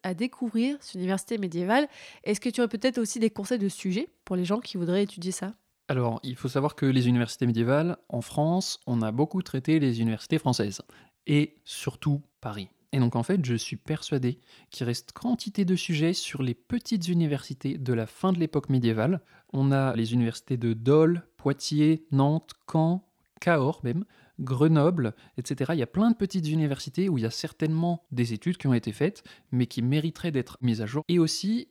à découvrir sur université médiévale Est-ce que tu aurais peut-être aussi des conseils de sujets pour les gens qui voudraient étudier ça Alors, il faut savoir que les universités médiévales, en France, on a beaucoup traité les universités françaises, et surtout Paris. Et donc, en fait, je suis persuadé qu'il reste quantité de sujets sur les petites universités de la fin de l'époque médiévale. On a les universités de Dole, Poitiers, Nantes, Caen. Cahors même, Grenoble, etc. Il y a plein de petites universités où il y a certainement des études qui ont été faites, mais qui mériteraient d'être mises à jour. Et aussi,